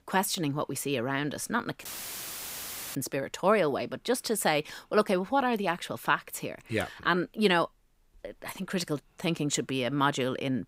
questioning what we see around us not in a conspiratorial way but just to say well okay well, what are the actual facts here yeah and you know i think critical thinking should be a module in